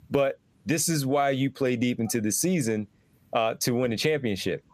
But this is why you play deep into the season uh, to win a championship.